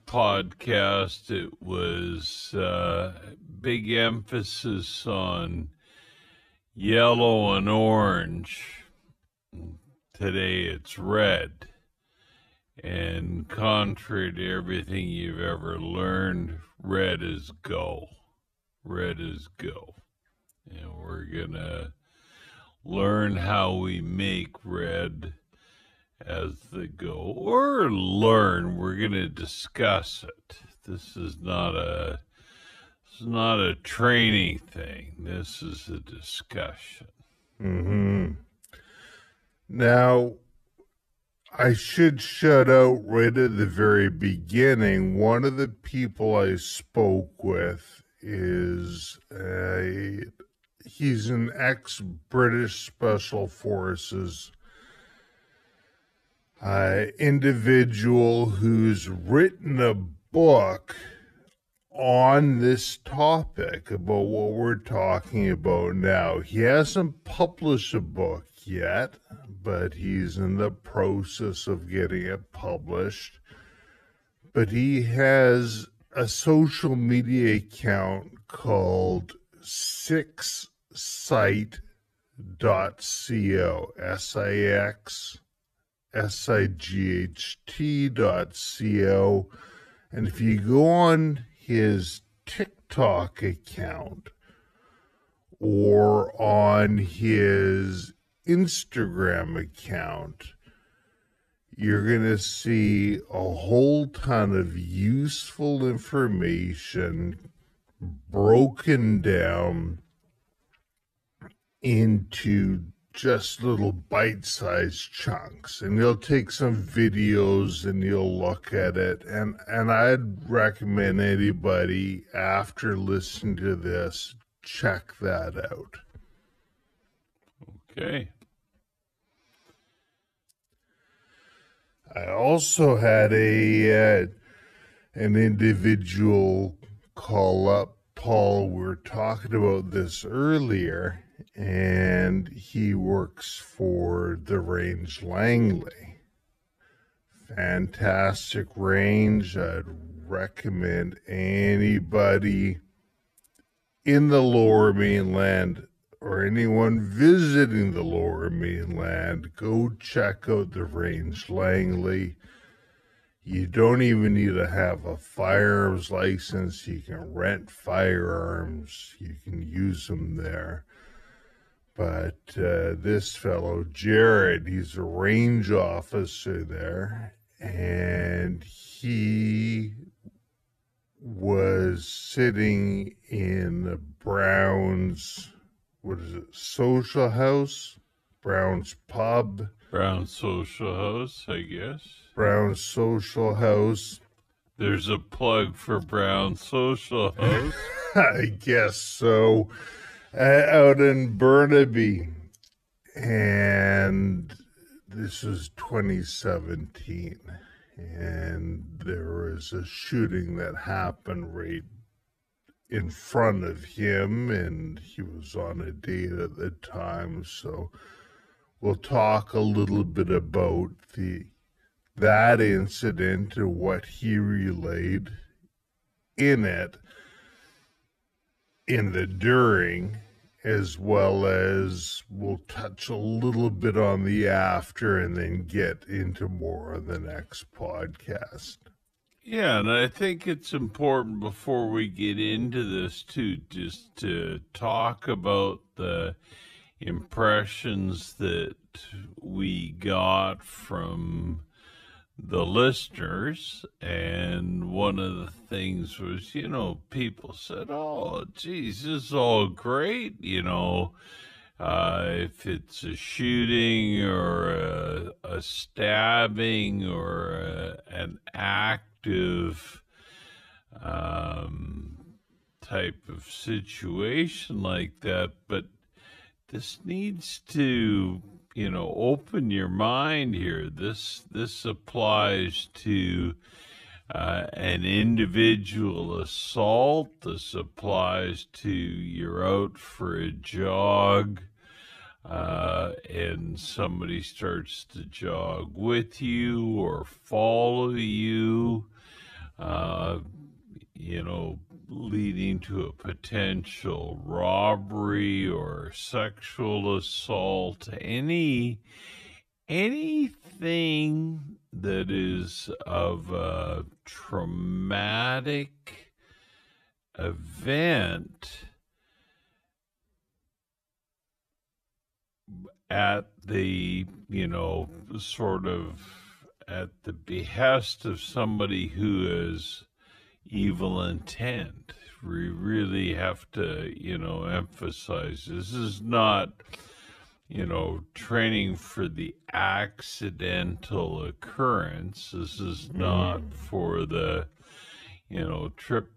podcast it was a uh, big emphasis on yellow and orange today it's red and contrary to everything you've ever learned red is go red is go and we're gonna learn how we make red as they go, or learn. We're gonna discuss it. This is not a this is not a training thing. This is a discussion. Mm-hmm. Now, I should shut out right at the very beginning. One of the people I spoke with is a he's an ex British Special Forces uh, individual who's written a book on this topic about what we're talking about now. He hasn't published a book yet, but he's in the process of getting it published. But he has a social media account called sixsite.co, S I X S I G H T dot CO. And if you go on his TikTok account or on his Instagram account, you're going to see a whole ton of useful information broken down into just little bite sized chunks. And he'll take some videos and you'll look at it. And, and I'd recommend anybody after listening to this check that out. Okay. I also had a uh, an individual call up. Paul, we were talking about this earlier, and he works for the Range Langley, fantastic range. I'd recommend anybody in the Lower Mainland or anyone visiting the Lower Mainland go check out the Range Langley. You don't even need to have a firearms license. You can rent firearms. You can use them there. But uh, this fellow Jared, he's a range officer there, and he was sitting in the Browns. What is it? Social house. Brown's pub. Brown's social house, I guess. Brown's social house. There's a plug for Brown's social house. I guess so, out in Burnaby and this was 2017 and there was a shooting that happened right in front of him and he was on a date at the time. So we'll talk a little bit about the, that incident and what he relayed in it in the during, as well as we'll touch a little bit on the after and then get into more of the next podcast. Yeah, and I think it's important before we get into this, too, just to talk about the impressions that we got from the listeners. And one of the things was, you know, people said, oh, geez, this is all great. You know, uh, if it's a shooting or a, a stabbing or a, an active. Um, type of situation like that but this needs to you know open your mind here this this applies to uh, an individual assault this applies to you're out for a jog uh, and somebody starts to jog with you or follow you uh, you know leading to a potential robbery or sexual assault any anything that is of a traumatic event at the you know sort of at the behest of somebody who has evil intent we really have to you know emphasize this is not you know training for the accidental occurrence this is not mm. for the you know